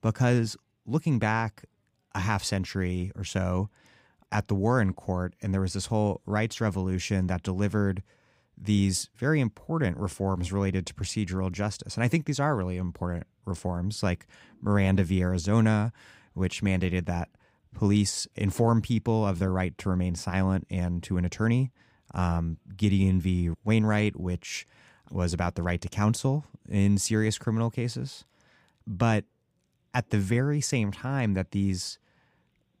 Because looking back a half century or so at the Warren Court, and there was this whole rights revolution that delivered these very important reforms related to procedural justice. And I think these are really important reforms, like Miranda v. Arizona. Which mandated that police inform people of their right to remain silent and to an attorney. Um, Gideon v. Wainwright, which was about the right to counsel in serious criminal cases, but at the very same time that these